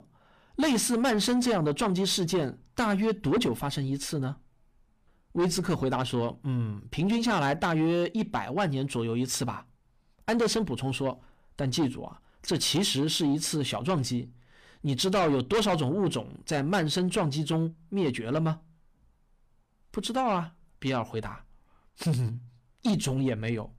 ：“类似曼森这样的撞击事件，大约多久发生一次呢？”威兹克回答说：“嗯，平均下来大约一百万年左右一次吧。”安德森补充说：“但记住啊，这其实是一次小撞击。你知道有多少种物种在曼森撞击中灭绝了吗？”“不知道啊。”比尔回答。“哼哼，一种也没有